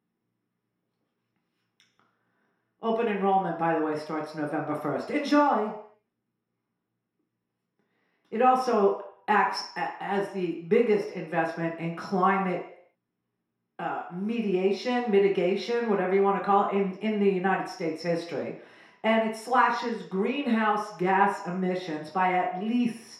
Open enrollment, by the way, starts November 1st. Enjoy! It also acts as the biggest investment in climate uh, mediation, mitigation, whatever you want to call it, in, in the United States history. And it slashes greenhouse gas emissions by at